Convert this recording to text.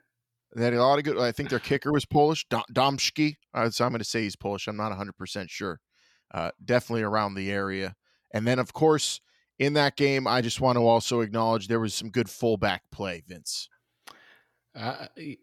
they had a lot of good... I think their kicker was Polish, D- Domski. Uh, so I'm going to say he's Polish. I'm not 100% sure. Uh, definitely around the area. And then, of course... In that game, I just want to also acknowledge there was some good fullback play, Vince. Uh,